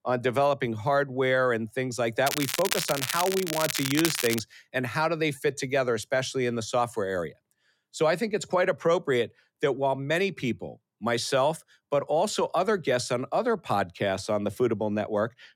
on developing hardware and things like that, we focus on how we want to use things and how do they fit together, especially in the software area. So I think it's quite appropriate that while many people, myself, but also other guests on other podcasts on the Foodable Network